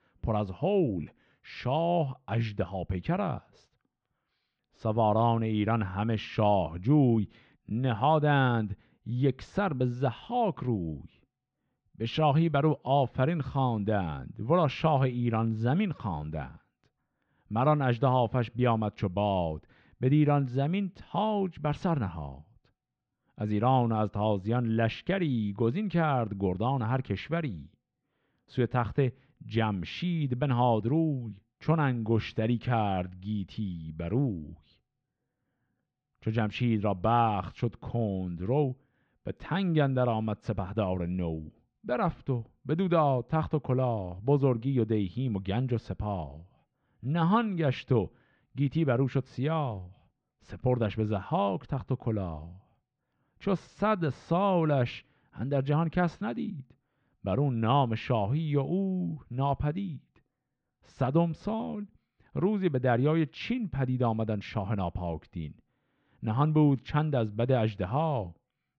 پر از هول شاه اجده پیکر است سواران ایران همه شاه جوی نهادند یک سر به زحاک روی به شاهی برو آفرین خواندند و را شاه ایران زمین خواندند مران اجده هافش بیامد چو باد به دیران زمین تاج بر سر نهاد از ایران و از تازیان لشکری گزین کرد گردان هر کشوری سوی تخت جمشید بنهاد روی چون انگشتری کرد گیتی بروی چون جمشید را بخت شد کند رو به تنگ اندر آمد سپهدار نو برفت و به دودا تخت و کلاه، بزرگی و دیهیم و گنج و سپاه نهان گشت و گیتی برو شد سیاه سپردش به زحاک تخت و کلاه. چو صد سالش اندر جهان کس ندید بر اون نام شاهی یا او ناپدید صدم سال روزی به دریای چین پدید آمدن شاه ناپاکتین نهان بود چند از بد اجده ها